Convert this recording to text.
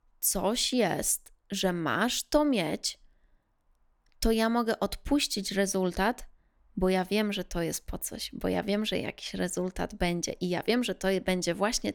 coś jest, że masz to mieć, to ja mogę odpuścić rezultat. Bo ja wiem, że to jest po coś, bo ja wiem, że jakiś rezultat będzie i ja wiem, że to będzie właśnie